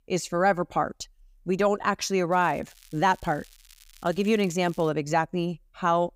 is forever part. We don't actually arrive that part. I'll give you an example of exactly how